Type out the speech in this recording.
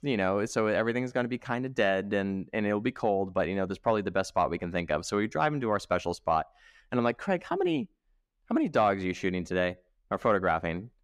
you know, so everything's going to be kind of dead and and it'll be cold. But you know, there's probably the best spot we can think of. So we drive into our special spot, and I'm like, Craig, how many how many dogs are you shooting today or photographing?